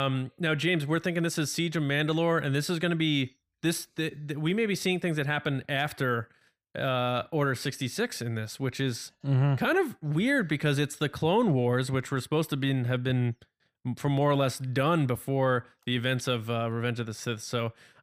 now, James, we're thinking this is Siege of Mandalore, and this is going to be this. Th- th- we may be seeing things that happen after. Uh, Order sixty six in this, which is mm-hmm. kind of weird because it's the Clone Wars, which were supposed to be have been, for more or less, done before the events of uh, Revenge of the Sith. So